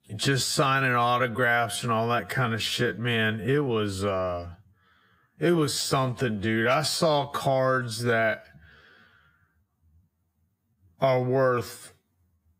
just signing autographs and all that kind of shit, man. It was, uh, it was something, dude. I saw cards that are worth